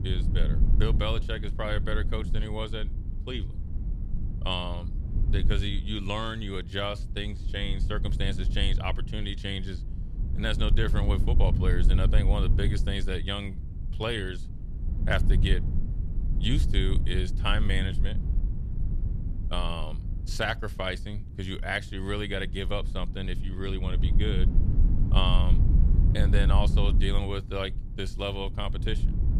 is better bill belichick is probably a better coach than he was at cleveland um, because he, you learn you adjust things change circumstances change opportunity changes and that's no different with football players and i think one of the biggest things that young players have to get used to is time management um sacrificing because you actually really gotta give up something if you really want to be good. Um and then also dealing with like this level of competition